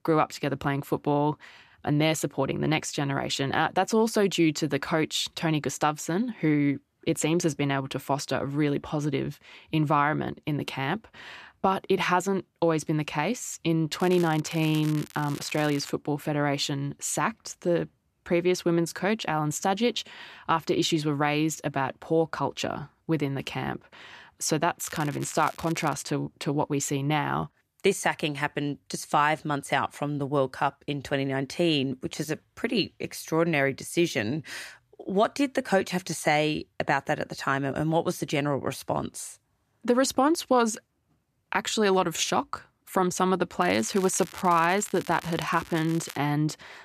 grew up together playing football and they're supporting the next generation. Uh, that's also due to the coach, Tony Gustafsson, who it seems has been able to foster a really positive environment in the camp. But it hasn't always been the case. In 2019, um, Australia's Football Federation sacked the previous women's coach, Alan Stajic, after issues were raised about poor culture within the camp. So that's kind of in stark contrast to, to what we see now. This sacking happened just five months out from the World Cup in 2019, which is a pretty extraordinary decision. What did the coach have to say about that at the time and what was the general response? The response was actually a lot of shock from some of the players who were surprised that that had happened and